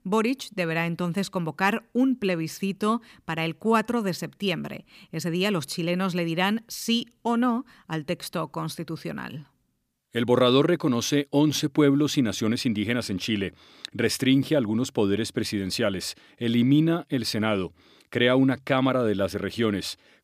Boric deberá entonces convocar un plebiscito para el 4 de septiembre. Ese día los chilenos le dirán sí o no al texto constitucional. El borrador reconoce 11 pueblos y naciones indígenas en Chile, restringe algunos poderes presidenciales, elimina el Senado. Crea una Cámara de las Regiones,